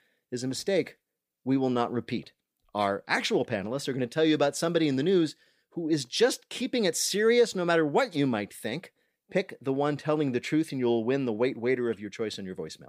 is a mistake we will not repeat. Our actual panelists are going to tell you about somebody in the news who is just keeping it serious no matter what you might think pick the one telling the truth and you'll win the weight waiter of your choice on your